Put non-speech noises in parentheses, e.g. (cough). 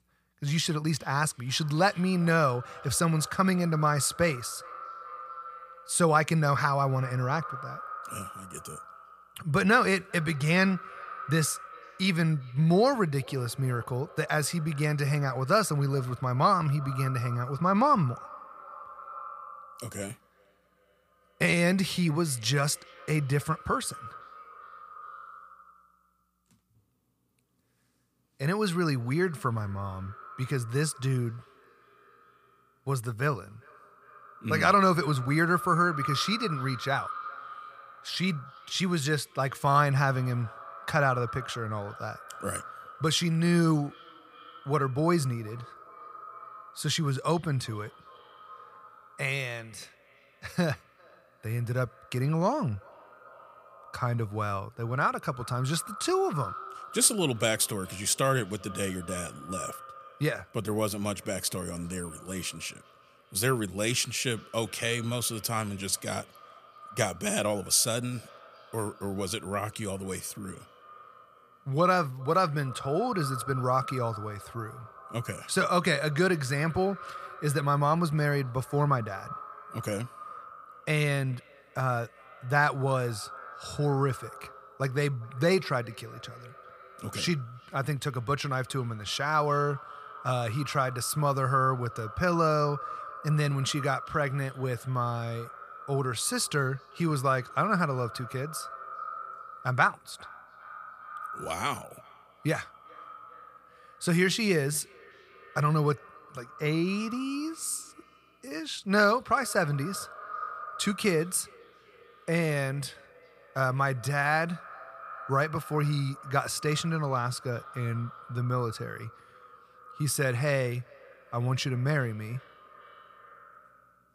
Because you should at least ask me. You should let me know if someone's coming into my space. So I can know how I want to interact with that. Yeah, I get that. But no, it it began this even more ridiculous miracle that as he began to hang out with us and we lived with my mom, he began to hang out with my mom more. Okay. And he was just a different person. And it was really weird for my mom because this dude was the villain like i don't know if it was weirder for her because she didn't reach out she, she was just like fine having him cut out of the picture and all of that right but she knew what her boys needed so she was open to it and (laughs) they ended up getting along kind of well they went out a couple of times just the two of them just a little backstory because you started with the day your dad left yeah but there wasn't much backstory on their relationship was their relationship okay most of the time, and just got got bad all of a sudden, or, or was it rocky all the way through? What I've what I've been told is it's been rocky all the way through. Okay. So okay, a good example is that my mom was married before my dad. Okay. And uh, that was horrific. Like they they tried to kill each other. Okay. She I think took a butcher knife to him in the shower. Uh, he tried to smother her with a pillow. And then, when she got pregnant with my older sister, he was like, I don't know how to love two kids. I bounced. Wow. Yeah. So here she is. I don't know what, like 80s ish? No, probably 70s. Two kids. And uh, my dad, right before he got stationed in Alaska in the military, he said, Hey, I want you to marry me.